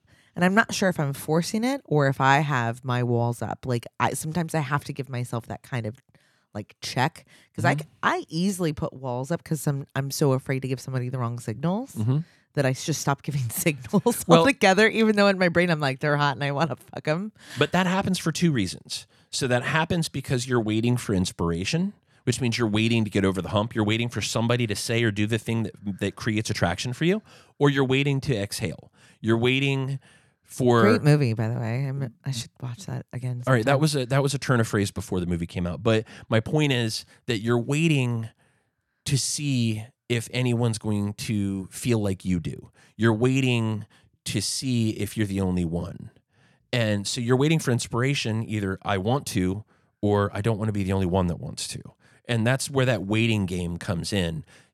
and i'm not sure if i'm forcing it or if i have my walls up like I sometimes i have to give myself that kind of like check because mm-hmm. I, I easily put walls up because I'm, I'm so afraid to give somebody the wrong signals mm-hmm. That I just stop giving signals well, altogether, even though in my brain I'm like they're hot and I want to fuck them. But that happens for two reasons. So that happens because you're waiting for inspiration, which means you're waiting to get over the hump. You're waiting for somebody to say or do the thing that that creates attraction for you, or you're waiting to exhale. You're waiting for a great movie. By the way, I'm, I should watch that again. Sometime. All right, that was a that was a turn of phrase before the movie came out. But my point is that you're waiting to see. If anyone's going to feel like you do, you're waiting to see if you're the only one. And so you're waiting for inspiration, either I want to or I don't want to be the only one that wants to. And that's where that waiting game comes in.